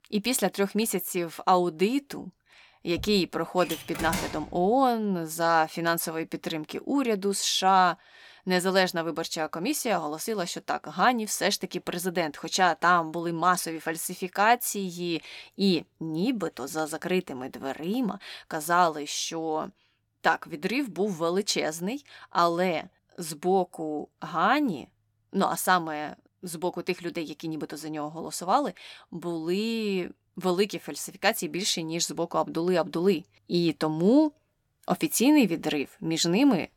І після трьох місяців аудиту, який проходив під наглядом ООН, за фінансової підтримки уряду США, незалежна виборча комісія оголосила, що так, Гані все ж таки, президент. Хоча там були масові фальсифікації, і нібито за закритими дверима казали, що. Так, відрив був величезний, але з боку Гані, ну а саме з боку тих людей, які нібито за нього голосували, були великі фальсифікації більше, ніж з боку Абдули Абдули. І тому офіційний відрив між ними